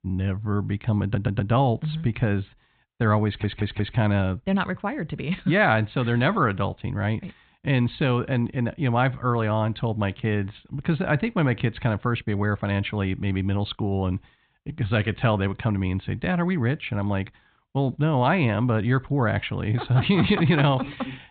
never become adults mm-hmm. because they're always kind of... They're not required to be. Yeah. And so they're never adulting, right? right? And so, and, and, you know, I've early on told my kids, because I think when my kids kind of first be aware financially, maybe middle school, and because I could tell they would come to me and say, dad, are we rich? And I'm like, well, no, I am, but you're poor actually. So, you, you know,